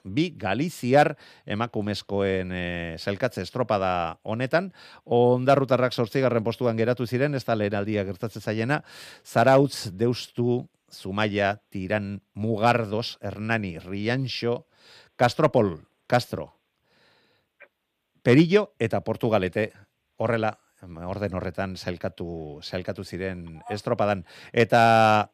bi galiziar emakumezkoen e, zailkatze honetan ondarrutarrak garren postuan geratu ziren, ez da lehenaldia gertatzen zaiena, Zarautz, Deustu, Zumaia, Tiran, Mugardos, Hernani, Rianxo, Castropol Castro, Perillo eta Portugalete. Horrela, orden horretan sailkatu ziren estropadan. Eta